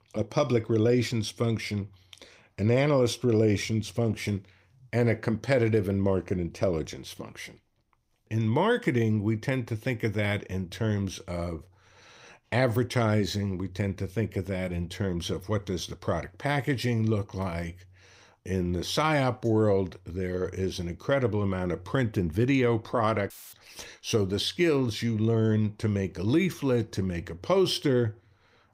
a public relations function, an analyst relations function, and a competitive and market intelligence function. In marketing, we tend to think of that in terms of. Advertising, we tend to think of that in terms of what does the product packaging look like. In the PSYOP world, there is an incredible amount of print and video products. So the skills you learn to make a leaflet, to make a poster,